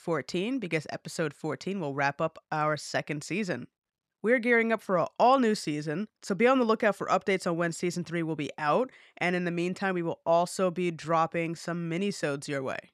14 because episode 14 will wrap up our second season. We're gearing up for an all-new season, so be on the lookout for updates on when season three will be out. And in the meantime, we will also be dropping some minisodes your way,